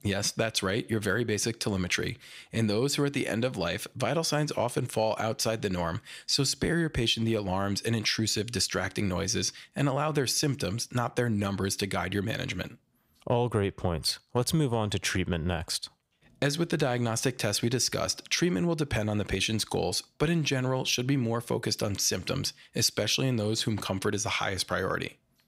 Yes, that's right, your very basic telemetry. In those who are at the end of life, vital signs often fall outside the norm, so spare your patient the alarms and intrusive, distracting noises and allow their symptoms, not their numbers, to guide your management. All great points. Let's move on to treatment next as with the diagnostic tests we discussed treatment will depend on the patient's goals but in general should be more focused on symptoms especially in those whom comfort is the highest priority